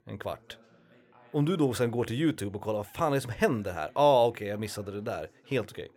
en kvart. Om du då sen går till YouTube och kollar vad fan är det som händer här. Ja ah, okej, okay, jag missade det där. Helt okej.